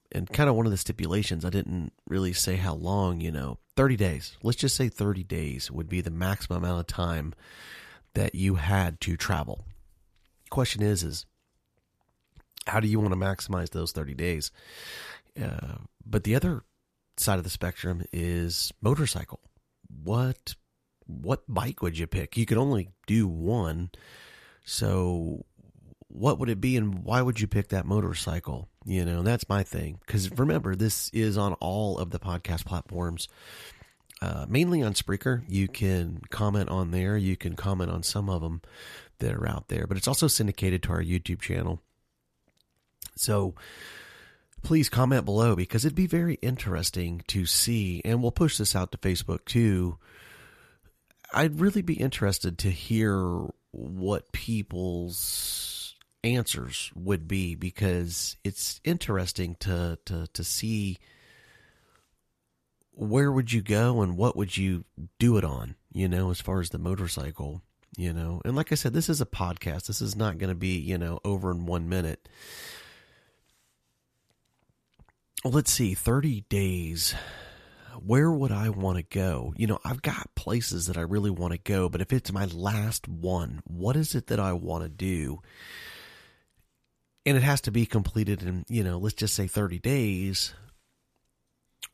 and kind of one of the stipulations i didn't really say how long you know 30 days let's just say 30 days would be the maximum amount of time that you had to travel question is is how do you want to maximize those 30 days uh, but the other side of the spectrum is motorcycle what what bike would you pick you could only do one so what would it be and why would you pick that motorcycle you know that's my thing because remember this is on all of the podcast platforms uh, mainly on spreaker you can comment on there you can comment on some of them that are out there but it's also syndicated to our youtube channel so please comment below because it'd be very interesting to see and we'll push this out to facebook too i'd really be interested to hear what people's answers would be because it's interesting to to, to see where would you go and what would you do it on you know as far as the motorcycle you know and like i said this is a podcast this is not going to be you know over in 1 minute Let's see, 30 days. Where would I want to go? You know, I've got places that I really want to go, but if it's my last one, what is it that I want to do? And it has to be completed in, you know, let's just say 30 days.